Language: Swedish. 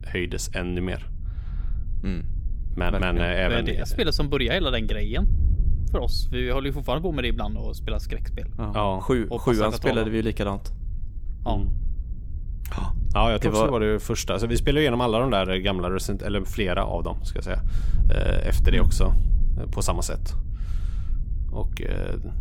höjdes ännu mer. Mm. Men, men även... Det är det spelet som börjar hela den grejen. För oss, vi håller ju fortfarande på med det ibland och spelar skräckspel. Ja. Ja. Och Sjuan spelade tala. vi likadant. Ja, mm. ja jag tror det, var... det var det första. Alltså, vi spelade ju igenom alla de där gamla, eller flera av dem ska jag säga. Efter det också, mm. på samma sätt. Och